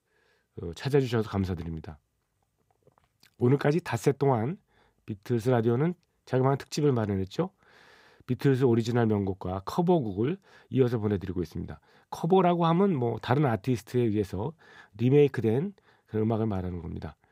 어, 찾아주셔서 감사드립니다. 오늘까지 닷새 동안 비틀스 라디오는 자그마한 특집을 마련했죠. 비틀스 오리지널 명곡과 커버 곡을 이어서 보내드리고 있습니다. 커버라고 하면 뭐 다른 아티스트에 의해서 리메이크 된 그런 음악을 말하는 겁니다.